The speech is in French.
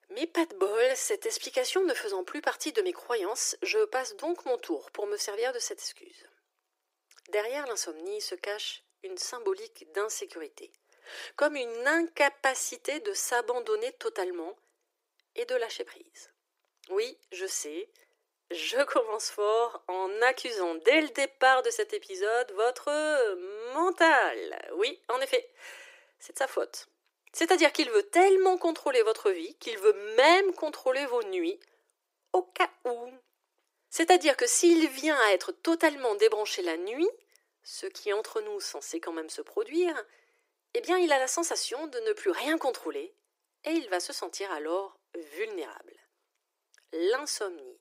Mais pas de bol, cette explication ne faisant plus partie de mes croyances, je passe donc mon tour pour me servir de cette excuse. Derrière l'insomnie se cache une symbolique d'insécurité, comme une incapacité de s'abandonner totalement et de lâcher prise. Oui, je sais, je commence fort en accusant dès le départ de cet épisode votre mental. Oui, en effet, c'est de sa faute. C'est-à-dire qu'il veut tellement contrôler votre vie qu'il veut même contrôler vos nuits au cas où. C'est-à-dire que s'il vient à être totalement débranché la nuit, ce qui est entre nous censé quand même se produire, eh bien il a la sensation de ne plus rien contrôler et il va se sentir alors vulnérable. L'insomnie